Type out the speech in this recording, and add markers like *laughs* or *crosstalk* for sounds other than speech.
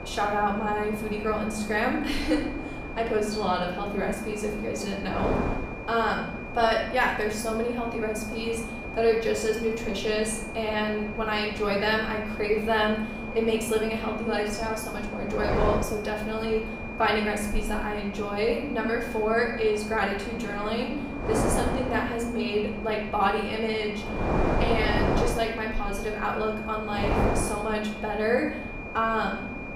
Shout out my foodie girl Instagram. *laughs* i posted a lot of healthy recipes if you guys didn't know um, but yeah there's so many healthy recipes that are just as nutritious and when i enjoy them i crave them it makes living a healthy lifestyle so much more enjoyable so definitely finding recipes that i enjoy number four is gratitude journaling this is something that has made like body image and just like my positive outlook on life so much better um,